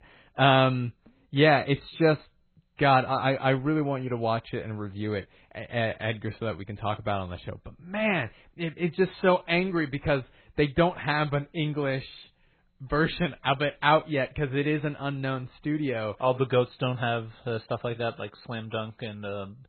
um yeah it's just God, I, I really want you to watch it and review it, A- A- Edgar, so that we can talk about it on the show. But man, it's it just so angry because they don't have an English version of it out yet because it is an unknown studio all the goats don't have uh, stuff like that like slam dunk and uh,